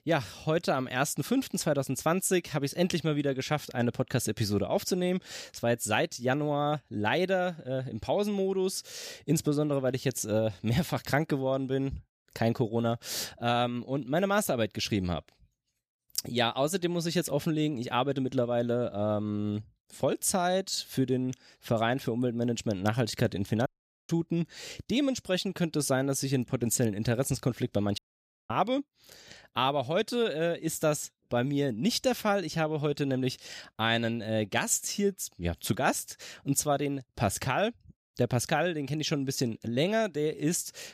ja, heute am 1.5.2020 habe ich es endlich mal wieder geschafft, eine Podcast-Episode aufzunehmen. Es war jetzt seit Januar leider äh, im Pausenmodus, insbesondere weil ich jetzt äh, mehrfach krank geworden bin, kein Corona, ähm, und meine Masterarbeit geschrieben habe. Ja, außerdem muss ich jetzt offenlegen, ich arbeite mittlerweile ähm, Vollzeit für den Verein für Umweltmanagement und Nachhaltigkeit in Finanzinstituten. Dementsprechend könnte es sein, dass ich einen potenziellen Interessenkonflikt bei manchen habe. Aber heute äh, ist das bei mir nicht der Fall. Ich habe heute nämlich einen äh, Gast hier ja, zu Gast, und zwar den Pascal. Der Pascal, den kenne ich schon ein bisschen länger, der ist